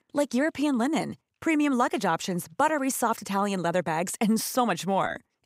like European linen, premium luggage options, buttery soft Italian leather bags, and so much more.